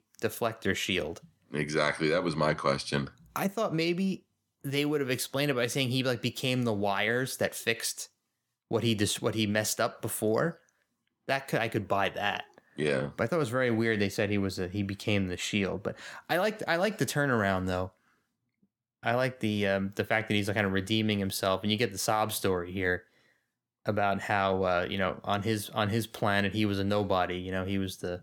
deflector shield exactly that was my question i thought maybe they would have explained it by saying he like became the wires that fixed what he just dis- what he messed up before that could i could buy that yeah, but I thought it was very weird. They said he was a he became the shield, but I liked I liked the turnaround though. I like the um, the fact that he's kind of redeeming himself, and you get the sob story here about how uh, you know on his on his planet he was a nobody. You know he was the